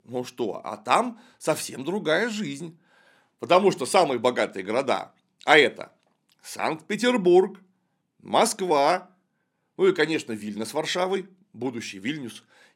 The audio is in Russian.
Ну что, а там совсем другая жизнь. Потому что самые богатые города а это Санкт-Петербург, Москва, ну и, конечно, Вильнес-Варшавой, будущий Вильнюс